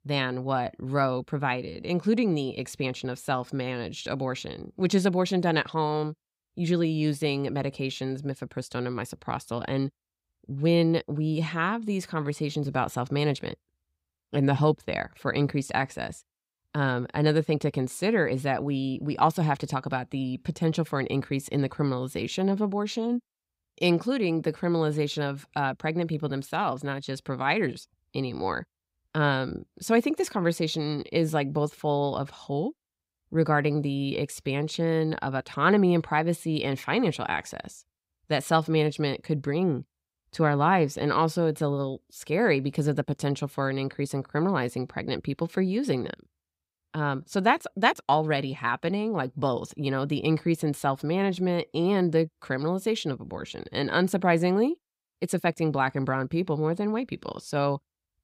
than what Roe provided, including the expansion of self managed abortion, which is abortion done at home, usually using medications, mifepristone and misoprostol. And when we have these conversations about self management, and the hope there for increased access. Um, another thing to consider is that we we also have to talk about the potential for an increase in the criminalization of abortion, including the criminalization of uh, pregnant people themselves, not just providers anymore. Um, so I think this conversation is like both full of hope regarding the expansion of autonomy and privacy and financial access that self management could bring. To our lives, and also it's a little scary because of the potential for an increase in criminalizing pregnant people for using them. Um, so that's that's already happening, like both, you know, the increase in self management and the criminalization of abortion. And unsurprisingly, it's affecting Black and Brown people more than White people. So